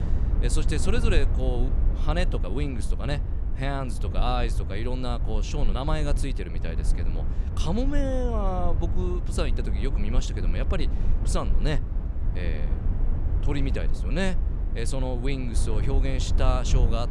。えー、そしてそれぞれこう、羽とかウィングスとかね、ハンズとかアイズとかいろんなこうショーの名前がついてるみたいですけどもカモメは僕プサン行った時よく見ましたけどもやっぱりプサンのねえ鳥みたいですよねえそのウィングスを表現したショーがあ